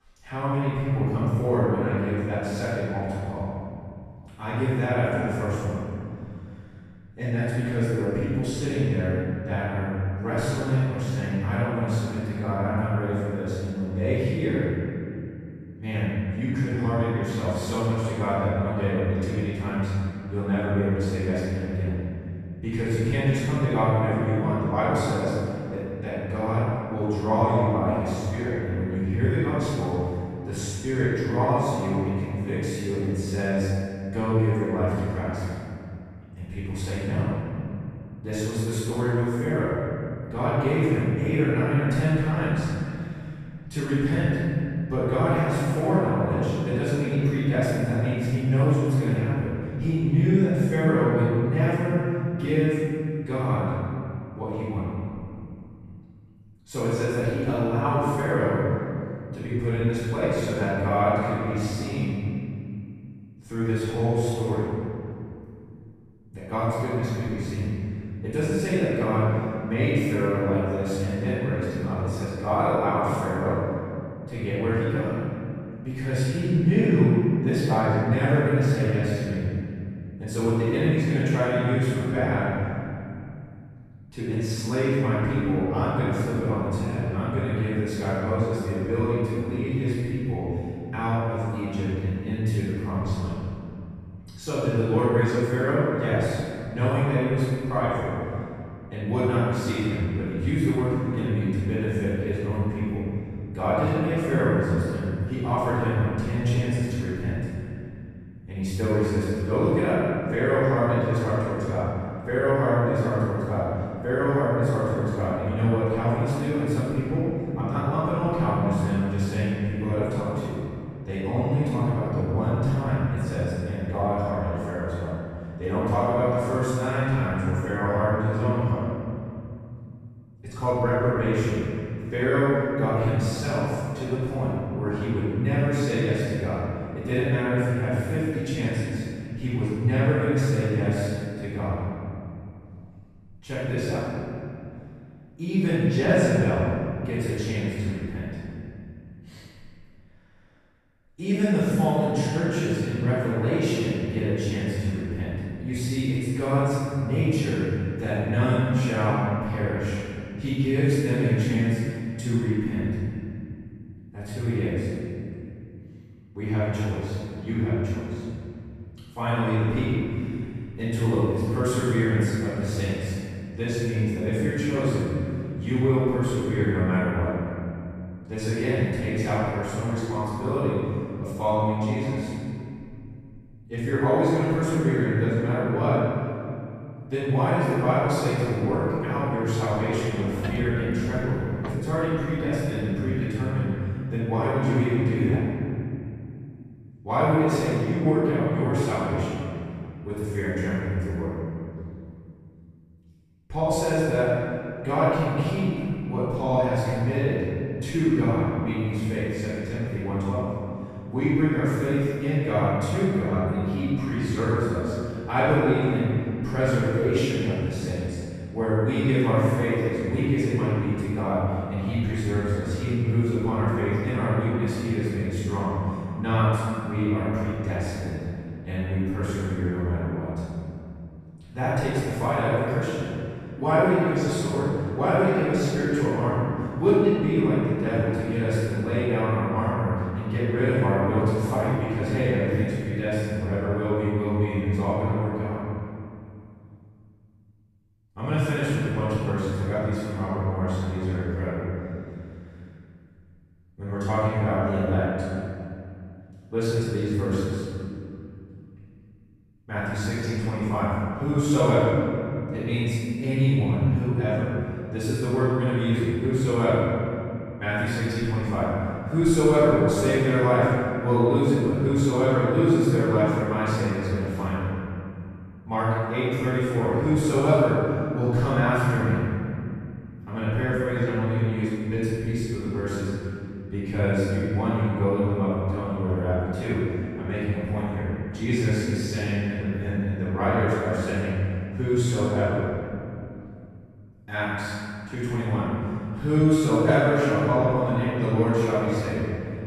how many people come forward when I give that second altar call. I give that after the first one. And that's because there are people sitting there that are wrestling or saying I don't want to submit to God. I'm not ready for this. And when they hear man, you could harden yourself so much to God that one day it'll be too many times you'll never be able to say yes to him again. Because you can't just come to God whenever you want. The Bible says that that God will draw you by his spirit and when you hear the gospel, the spirit draws you and convicts you and says, "Go give your life to Christ." And people say no. This was the story with Pharaoh. God gave him eight or nine or ten times to repent. But God has foreknowledge. That doesn't mean he predestines. That means he knows what's going to happen. He knew that Pharaoh would never give God what he wanted. So it says that he allowed Pharaoh to be put in this place so that God could be seen through this whole story, that God's goodness could be seen it doesn't say that god made pharaoh like this and then raised him up it says god allowed pharaoh to get where he got because he knew this guy is never going to say yes to me. and so what the enemy's going to try to use for bad to enslave my people i'm going to flip it on its head and i'm going to give this guy moses the ability to lead his people out of egypt and into the promised land so did the lord raise up pharaoh yes. Knowing that he was prideful and would not receive him, but he used the work of the enemy to benefit his own people. God didn't make Pharaoh resist him. He offered him like 10 chances to repent, and he still resisted. Go look it up Pharaoh hardened his heart towards God. Pharaoh hardened his heart towards God. Pharaoh hardened his heart towards God. And you know what Calvinists do, and some people? I'm not lumping all Calvinists in, I'm just saying people that I've talked to. They only talk about the one time it says, and God hardened Pharaoh's heart. They don't talk about the first nine times where Pharaoh hardened his own heart. It's called reprobation. Pharaoh got himself to the point where he would never say yes to God. It didn't matter if he had 50 chances, he was never going to say yes to God. Check this out even Jezebel gets a chance to repent. Even the fallen churches in Revelation get a chance to repent. You see, it's God's nature that none shall perish. He gives them a chance to repent. That's who He is. We have a choice. You have a choice. Finally, the P in Tulip is perseverance of the saints. This means that if you're chosen, you will persevere no matter what. This again, it takes out personal responsibility of following Jesus. If you're always going to persevere and it doesn't matter what, then why does the Bible say to work out your salvation with fear and trembling? If it's already predestined and predetermined, then why would you even do that? Why would it say you work out your salvation with the fear and trembling of the Lord? Paul says that God can keep what Paul has committed to God, meaning his faith, 2 Timothy 1:12. We bring our faith in God to God and He preserves us. I believe in preservation of the saints, where we give our faith, as weak as it might be, to God and He preserves us. He moves upon our faith. In our weakness, He is made strong. Not we are predestined and we persevere no matter what. That takes the fight out of a Christian. Why would he give us a sword? Why would he give us spiritual armor? Wouldn't it be like the devil to get us to lay down our armor and get rid of our will to fight because hey, everything's predestined, whatever will be, will be, and it's all gonna work out. I'm gonna finish with a bunch of verses. I got these from Robert Morris, and these are incredible. When we're talking about the elect, listen to these verses. Matthew sixteen, twenty five. Whosoever. It means anyone, whoever. this is the word we're going to be using, whosoever. matthew 16:25, whosoever will save their life will lose it, but whosoever loses their life for my sake is going to find it. mark 8:34, whosoever will come after me. i'm going to paraphrase and i'm only going to use bits and pieces of the verses because you, one, you can go look them up. i'm telling you where they're at, but two, i'm making a point here. jesus is saying and the, and, and the writers are saying, whosoever. Acts two hundred twenty one Whosoever shall call upon the name of the Lord shall be saved.